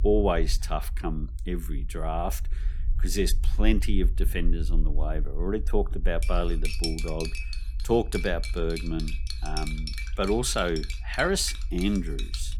always tough come every draft, because there's plenty of defenders on the waiver. Already talked about Bailey the Bulldog. Talked about Bergman, um, but also Harris Andrews.